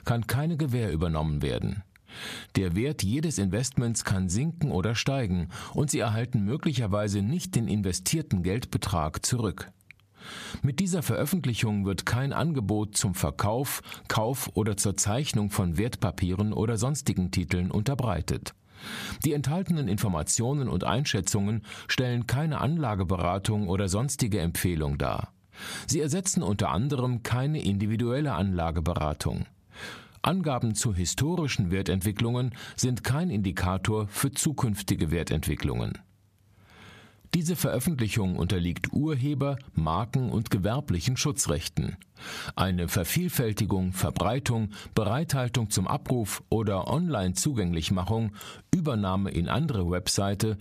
kann keine Gewähr übernommen werden. Der Wert jedes Investments kann sinken oder steigen, und Sie erhalten möglicherweise nicht den investierten Geldbetrag zurück. Mit dieser Veröffentlichung wird kein Angebot zum Verkauf, Kauf oder zur Zeichnung von Wertpapieren oder sonstigen Titeln unterbreitet. Die enthaltenen Informationen und Einschätzungen stellen keine Anlageberatung oder sonstige Empfehlung dar. Sie ersetzen unter anderem keine individuelle Anlageberatung. Angaben zu historischen Wertentwicklungen sind kein Indikator für zukünftige Wertentwicklungen. Diese Veröffentlichung unterliegt Urheber-, Marken- und gewerblichen Schutzrechten. Eine Vervielfältigung, Verbreitung, Bereithaltung zum Abruf oder Online-Zugänglichmachung, Übernahme in andere Webseite,